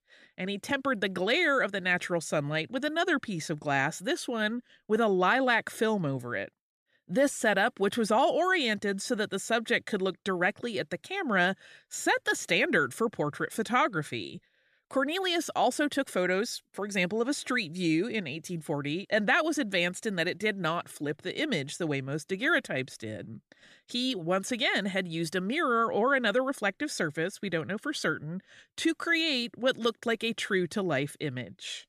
And he tempered the glare of the natural sunlight with another piece of glass, this one with a lilac film over it. This setup, which was all oriented so that the subject could look directly at the camera, set the standard for portrait photography. Cornelius also took photos, for example, of a street view in 1840, and that was advanced in that it did not flip the image the way most daguerreotypes did. He once again had used a mirror or another reflective surface, we don't know for certain, to create what looked like a true to life image.